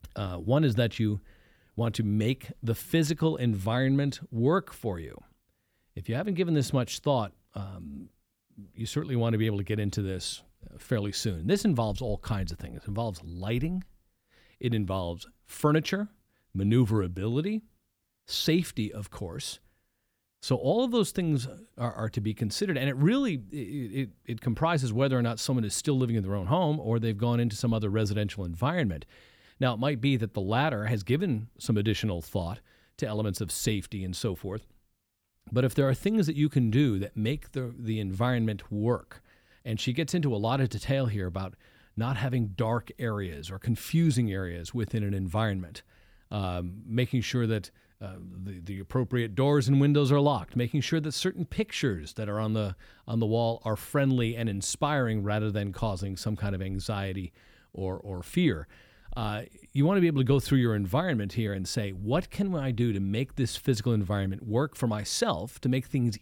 Uh, one is that you want to make the physical environment work for you. If you haven't given this much thought, um, you certainly want to be able to get into this fairly soon. This involves all kinds of things: it involves lighting, it involves furniture, maneuverability, safety, of course. So all of those things are, are to be considered, and it really it, it it comprises whether or not someone is still living in their own home or they've gone into some other residential environment. Now it might be that the latter has given some additional thought to elements of safety and so forth. But if there are things that you can do that make the the environment work, and she gets into a lot of detail here about not having dark areas or confusing areas within an environment, um, making sure that. Uh, the, the appropriate doors and windows are locked, making sure that certain pictures that are on the, on the wall are friendly and inspiring rather than causing some kind of anxiety or, or fear. Uh, you want to be able to go through your environment here and say, what can I do to make this physical environment work for myself to make things